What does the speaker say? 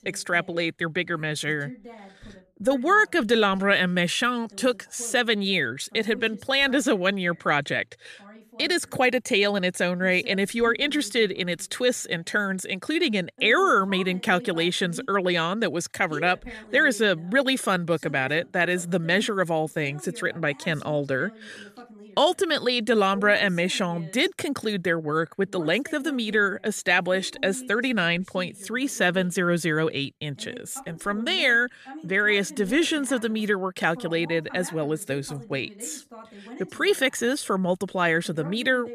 extrapolate their bigger measure. The work of Delambre and Méchant took seven years. It had been planned as a one year project. It is quite a tale in its own right. And if you are interested in its twists and turns, including an error made in calculations early on that was covered up, there is a really fun book about it that is The Measure of All Things. It's written by Ken Alder. Ultimately, Delambre and Michon did conclude their work with the length of the meter established as 39.37008 inches, and from there, various divisions of the meter were calculated as well as those of weights. The prefixes for multipliers of the meter